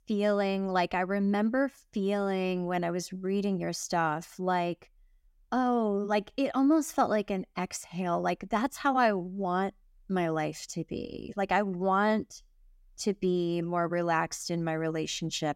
feeling like i remember feeling when i was reading your stuff like oh like it almost felt like an exhale like that's how i want my life to be like i want to be more relaxed in my